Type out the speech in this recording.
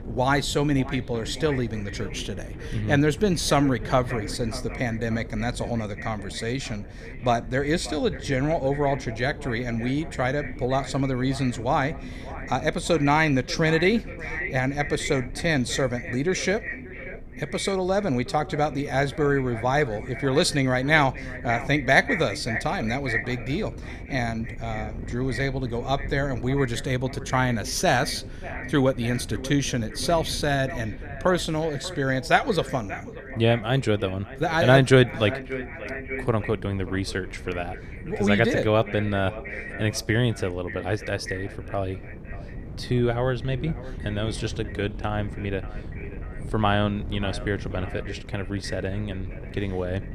why so many people are still leaving the church today. Mm-hmm. And there's been some recovery since the pandemic, and that's a whole nother conversation. But there is still a general overall trajectory, and we try to pull out some of the reasons why. Uh, episode nine, the Trinity, and Episode ten, Servant Leadership. Episode eleven, we talked about the Asbury Revival. If you're listening right now, uh, think back with us in time. That was a big deal, and uh, Drew was able to go up there, and we were just able to try and assess through what the institution itself said and personal experience. That was a fun one. Yeah, I enjoyed that one, the, I, and I enjoyed like quote unquote doing the research for that because I got did. to go up and uh, and experience it a little bit. I, I stayed for probably two hours maybe and that was just a good time for me to for my own you know spiritual benefit just kind of resetting and getting away